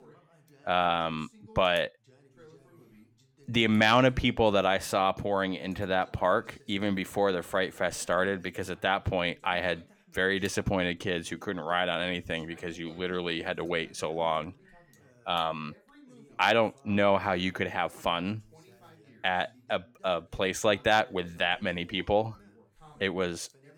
Um, but the amount of people that I saw pouring into that park even before the Fright Fest started, because at that point I had. Very disappointed kids who couldn't ride on anything because you literally had to wait so long. Um, I don't know how you could have fun at a, a place like that with that many people. It was